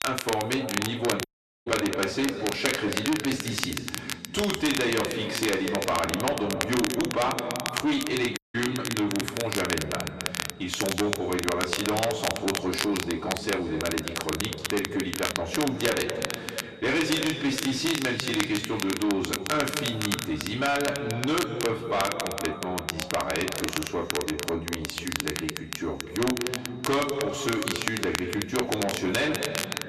informés du niveau à ne pas dépasser pour chaque résidu de pesticides. Tout est d'ailleurs fixé aliment par aliment, donc bio ou pas. Fruits et légumes ne vous feront jamais de mal. Ils sont bons pour réduire l'incidence, entre autres choses, des cancers ou des maladies chroniques telles que l'hypertension ou le diabète. Les résidus de pesticides, même s'il si est question de doses infinitésimales, ne peuvent pas complètement disparaître, que ce soit pour des produits issus de l'agriculture bio comme pour ceux issus de l'agriculture conventionnelle.